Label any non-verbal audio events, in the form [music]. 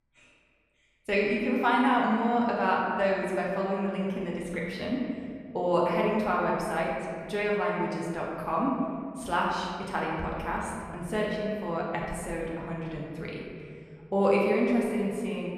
[laughs] so you can find out more about those by following the link in the description or heading to our website joyoflanguages.com slash italian podcast and searching for episode 103 or if you're interested in seeing